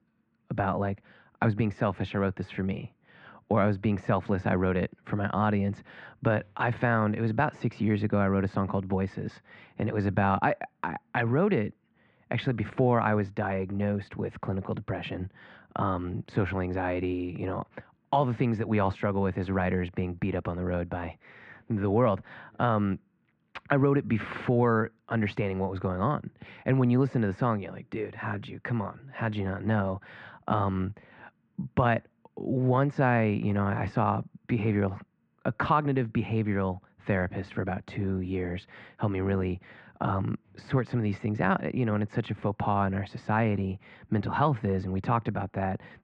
about like I was being selfish, I wrote this for me or I was being selfless. I wrote it for my audience. but I found it was about six years ago I wrote a song called Voices and it was about I, I, I wrote it actually before I was diagnosed with clinical depression, um, social anxiety, you know. All the things that we all struggle with as writers, being beat up on the road by the world. Um, I wrote it before understanding what was going on, and when you listen to the song, you're like, "Dude, how'd you come on? How'd you not know?" Um, but once I, you know, I saw behavioral, a cognitive behavioral therapist for about two years, helped me really um, sort some of these things out. You know, and it's such a faux pas in our society, mental health is, and we talked about that.